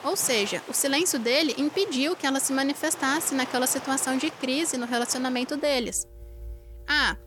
ou seja, o silêncio dele impediu que ela se manifestasse naquela situação de crise no relacionamento deles. Ah,